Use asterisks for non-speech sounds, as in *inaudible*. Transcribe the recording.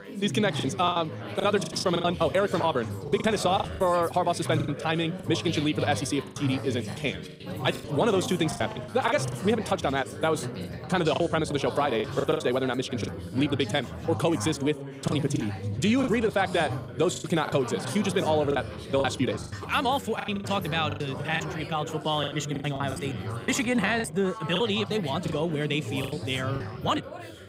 These connections. Um, another text from an, un... oh, Eric from Auburn. Big Ten is soft for Harbaugh suspension timing. Michigan should leave for the SEC if Petiti isn't canned. I think one of those two things is happening. I guess we haven't touched on that. That was kind of the whole premise of the show Friday or Thursday, whether or not Michigan should leave the Big Ten or coexist *laughs* with Tony Petiti. Do you agree to the fact that those two cannot coexist? Hugh has been all over that the last few days. I'm all for I mean we talked about the the pageantry of college football and Michigan playing Ohio State. Michigan has the ability if they want to go where they feel they're wanted.